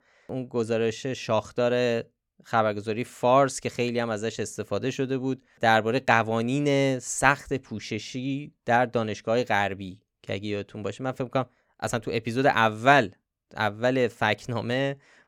اون گزارش شاخدار خبرگزاری فارس که خیلی هم ازش استفاده شده بود درباره قوانین سخت پوششی در دانشگاه غربی که اگه یادتون باشه من فکر میکنم اصلا تو اپیزود اول اول فکنامه